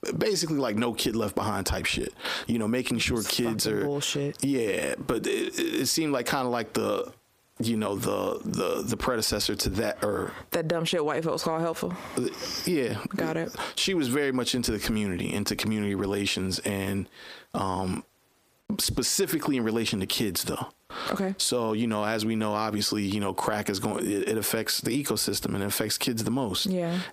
Basically, like no kid left behind type shit, you know, making sure kids are bullshit. yeah. But it, it seemed like kind of like the, you know, the the the predecessor to that or that dumb shit white folks call helpful. Yeah, got it. She was very much into the community, into community relations, and um specifically in relation to kids, though. Okay. So, you know, as we know obviously, you know, crack is going it affects the ecosystem and it affects kids the most.